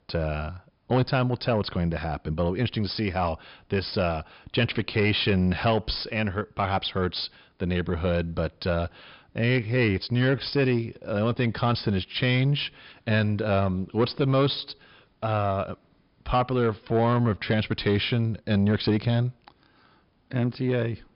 uh, only time will tell what's going to happen. But it'll be interesting to see how this uh, gentrification helps and hurt, perhaps hurts the neighborhood. But. Uh, Hey, hey, it's New York City. Uh, the only thing constant is change and um, what's the most uh, popular form of transportation in New York City can? MTA